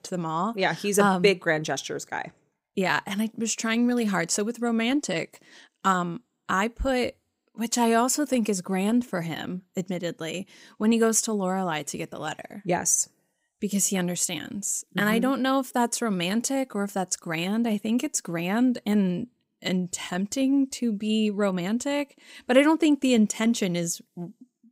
them all yeah he's a um, big grand gestures guy yeah and i was trying really hard so with romantic um i put which i also think is grand for him admittedly when he goes to lorelei to get the letter yes because he understands mm-hmm. and i don't know if that's romantic or if that's grand i think it's grand and and tempting to be romantic but i don't think the intention is